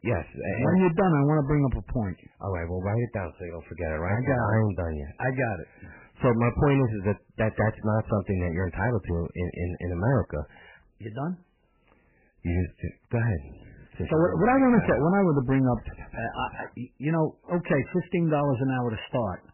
yes and when you're done i want to bring up a point all right well write it down so you don't forget it right because I, I ain't done yet i got it so my point is is that, that that's not something that you're entitled to in, in, in america. you are done you just go ahead Since so what, what i wanted to when i were to bring up uh, I, you know okay fifteen dollars an hour to start